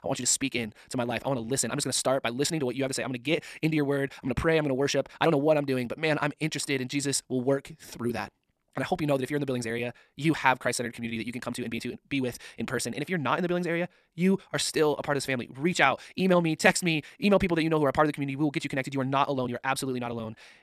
i want you to speak in to my life i want to listen i'm just going to start by listening to what you have to say i'm going to get into your word i'm going to pray i'm going to worship i don't know what i'm doing but man i'm interested and jesus will work through that and i hope you know that if you're in the billings area you have christ centered community that you can come to and be to and be with in person and if you're not in the billings area you are still a part of this family. Reach out, email me, text me, email people that you know who are a part of the community. We will get you connected. You are not alone. You are absolutely not alone.